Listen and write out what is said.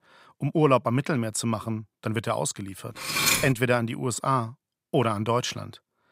um Urlaub am Mittelmeer zu machen, dann wird er ausgeliefert. Entweder an die USA oder an Deutschland.